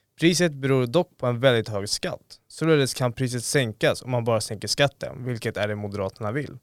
Priset beror dock på en väldigt hög skatt. Således kan priset sänkas om man bara sänker skatten, vilket är det Moderaterna vill.